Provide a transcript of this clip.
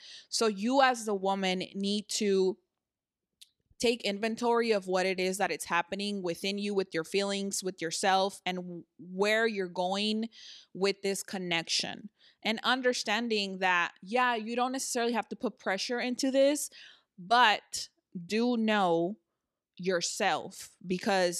so you as the woman need to take inventory of what it is that it's happening within you with your feelings with yourself and where you're going with this connection and understanding that yeah you don't necessarily have to put pressure into this but do know yourself